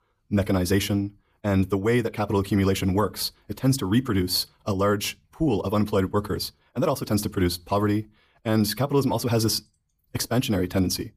mechanization and the way that capital accumulation works, it tends to reproduce a large pool of unemployed workers and that also tends to produce poverty and capitalism also has this expansionary tendency